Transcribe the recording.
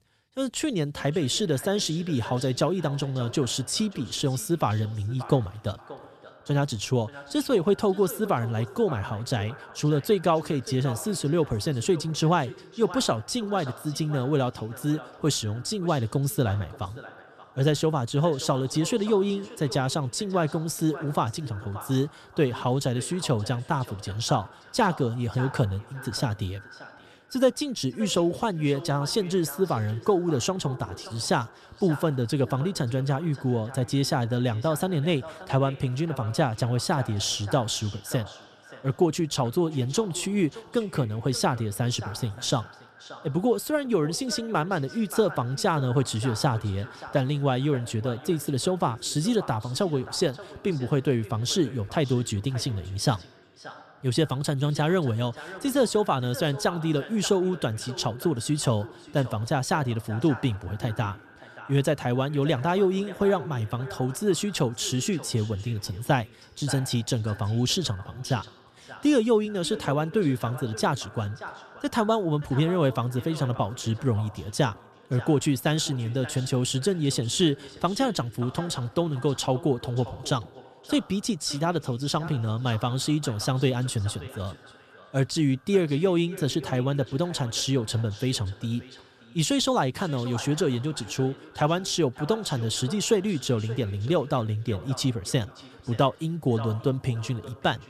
。像是去年台北市的三十一笔豪宅交易当中呢，就有十七笔是用司法人名义购买的。专家指出，之所以会透过司法人来购买豪宅，除了最高可以节省四十六 percent 的税金之外，也有不少境外的资金呢，为了要投资会使用境外的公司来买房。而在修法之后，少了节税的诱因，再加上境外公司无法进场投资，对豪宅的需求将大幅的减少，价格也很有可能因此下跌。是在禁止预收换约加上限制司法人购物的双重打击之下，部分的这个房地产专家预估、哦，在接下来的两到三年内，台湾平均的房价将会下跌十到十五 percent，而过去炒作严重的区域更可能会下跌三十 percent 以上。诶不过虽然有人信心满满的预测房价呢会持续的下跌，但另外又有人觉得这一次的修法实际的打房效果有限，并不会对于房市有太多决定性的影响。有些房产专家认为，哦，这次的修法呢，虽然降低了预售屋短期炒作的需求，但房价下跌的幅度并不会太大。因为在台湾有两大诱因会让买房投资的需求持续且稳定的存在，支撑起整个房屋市场的房价。第一个诱因呢是台湾对于房子的价值观，在台湾我们普遍认为房子非常的保值，不容易跌价。而过去三十年的全球时政也显示，房价的涨幅通常都能够超过通货膨胀。所以，比起其他的投资商品呢，买房是一种相对安全的选择。而至于第二个诱因，则是台湾的不动产持有成本非常低。以税收来看呢、哦，有学者研究指出，台湾持有不动产的实际税率只有零点零六到零点一七 percent，不到英国伦敦平均的一半